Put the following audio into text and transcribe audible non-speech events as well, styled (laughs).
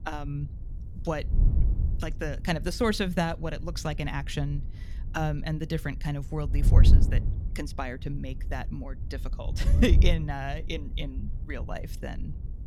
um what like the kind of the source of that, what it looks like in action, um, and the different kind of worldly forces that conspire to make that more difficult (laughs) in, uh, in, in real life than.